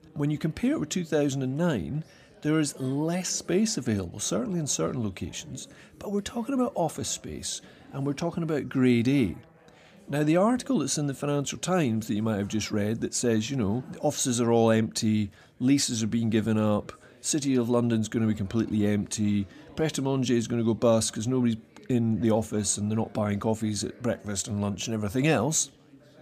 When you compare it with 2009, there is less space available, certainly in certain locations. But we're talking about office space, and we're talking about Grade A. Now, the article that's in the Financial Times that you might have just read that says, you know, offices are all empty, leases are being given up, City of London's going to be completely empty, Prestige is going to go bust because nobody's in the office and they're not buying coffees at breakfast and lunch and everything else